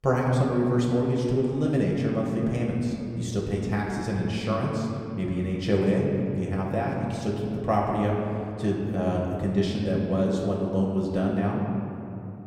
perhaps on a reverse mortgage, to eliminate your monthly payments. You still pay taxes and insurance, maybe an HOA. If you have that, you can still keep the property up to uh, a condition that was when the loan was done now.